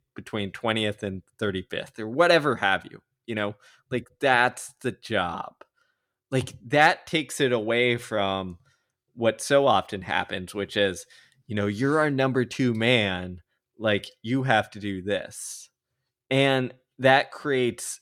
between 20th and 35th or whatever have you, you know, like, that's the job. Like, that takes it away from what so often happens, which is, you know, you're our number two man, like, you have to do this. And that creates